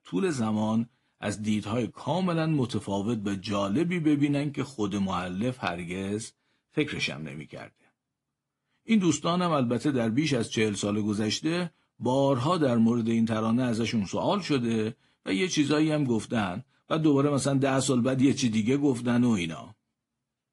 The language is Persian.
طول زمان از دیدهای کاملا متفاوت به جالبی ببینن که خود معلف هرگز فکرشم نمی کرده. این دوستانم البته در بیش از چهل سال گذشته بارها در مورد این ترانه ازشون سوال شده و یه چیزایی هم گفتن و دوباره مثلا ده سال بعد یه چی دیگه گفتن و اینا